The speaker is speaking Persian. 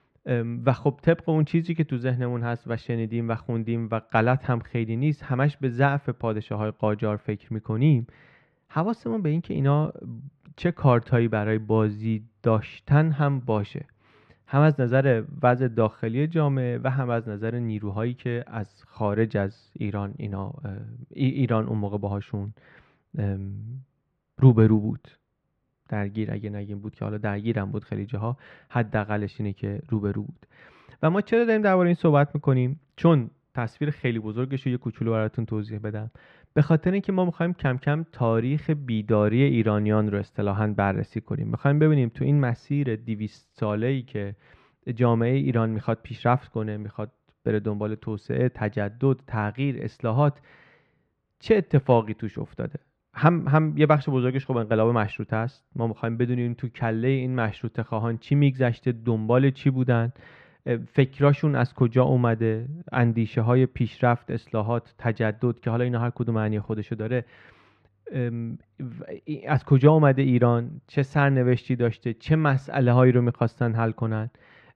و خب طبق اون چیزی که تو ذهنمون هست و شنیدیم و خوندیم و غلط هم خیلی نیست همش به ضعف پادشاه های قاجار فکر میکنیم حواسمون به این که اینا چه کارتهایی برای بازی داشتن هم باشه هم از نظر وضع داخلی جامعه و هم از نظر نیروهایی که از خارج از ایران اینا ای ای ایران اون موقع باهاشون روبرو رو بود درگیر اگه نگیم بود که حالا درگیرم بود خیلی جاها حداقلش اینه که روبرو رو بود و ما چرا داریم درباره این صحبت میکنیم چون تصویر خیلی بزرگش یه کوچولو براتون توضیح بدم به خاطر اینکه ما میخوایم کم کم تاریخ بیداری ایرانیان رو اصطلاحا بررسی کنیم میخوایم ببینیم تو این مسیر 200 ساله ای که جامعه ایران میخواد پیشرفت کنه میخواد بره دنبال توسعه تجدد تغییر اصلاحات چه اتفاقی توش افتاده هم هم یه بخش بزرگش خب انقلاب مشروط است ما میخوایم بدونیم تو کله این مشروط خواهان چی میگذشته دنبال چی بودن فکراشون از کجا اومده اندیشه های پیشرفت اصلاحات تجدد که حالا اینا هر کدوم معنی خودشو داره از کجا اومده ایران چه سرنوشتی داشته چه مسئله هایی رو میخواستن حل کنن